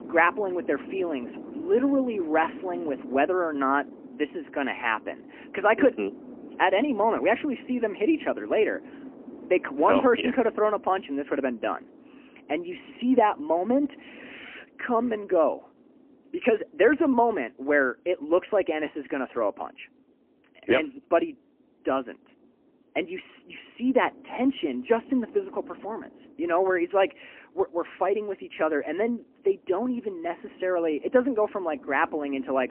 grappling with their feelings, literally wrestling with whether or not this is going to happen. Because I could, mm-hmm. at any moment, we actually see them hit each other later. They, one no, person yeah. could have thrown a punch and this would have been done. And you see that moment come and go because there's a moment where it looks like Ennis is going to throw a punch yep. and, but he doesn't and you you see that tension just in the physical performance you know where he's like we're, we're fighting with each other and then they don't even necessarily it doesn't go from like grappling into